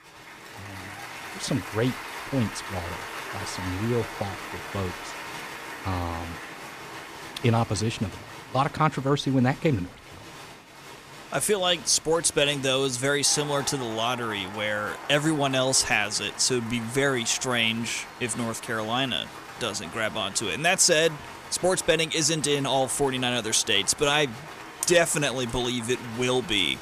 and uh, there were some great points brought up by some real thoughtful folks, um, in opposition of the lottery. A lot of controversy when that came to North Carolina. I feel like sports betting though is very similar to the lottery where everyone else has it. So it'd be very strange if North Carolina doesn't grab onto it. And that said, sports betting isn't in all 49 other states, but I definitely believe it will be